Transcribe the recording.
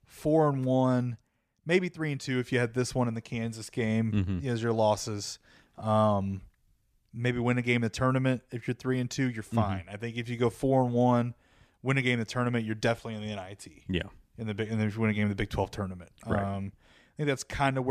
four and one, maybe three and two. If you had this one in the Kansas game as mm-hmm. your losses, um, maybe win a game of the tournament. If you're three and two, you're fine. Mm-hmm. I think if you go four and one, win a game of the tournament, you're definitely in the nit. Yeah, in the big, and then if you win a game of the Big Twelve tournament, right. Um, I think that's kind of